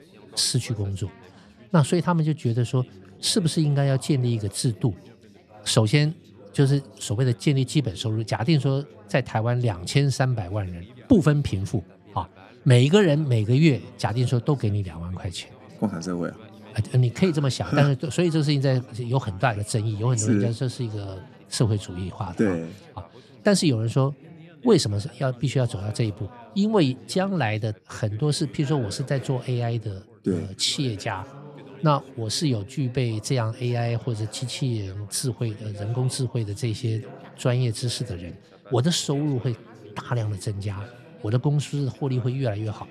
失去工作，那所以他们就觉得说，是不是应该要建立一个制度？首先就是所谓的建立基本收入。假定说，在台湾两千三百万人，不分贫富啊，每一个人每个月假定说都给你两万块钱，共产社会啊，啊、呃，你可以这么想，但是所以这事情在有很大的争议，有很多人说这是一个社会主义化的，对啊，但是有人说。为什么是要必须要走到这一步？因为将来的很多事，譬如说我是在做 AI 的、呃，对企业家，那我是有具备这样 AI 或者机器人智慧的、的、呃、人工智慧的这些专业知识的人，我的收入会大量的增加，我的公司的获利会越来越好